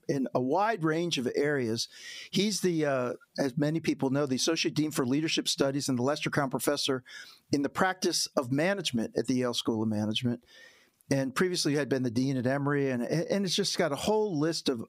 and a wide range of areas he's the uh, as many people know the associate dean for leadership studies and the lester kahn professor in the practice of management at the yale school of management and previously had been the dean at emory and, and it's just got a whole list of